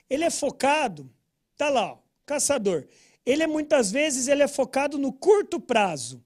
ele é focado... Tá lá, ó, caçador. Ele é muitas vezes ele é focado no curto prazo.